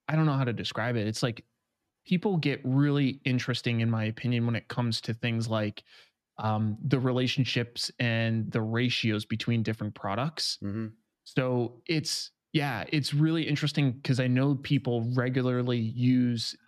I don't know how to describe it. It's like people get really interesting, in my opinion, when it comes to things like um, the relationships and the ratios between different products mm-hmm. so it's yeah it's really interesting because i know people regularly use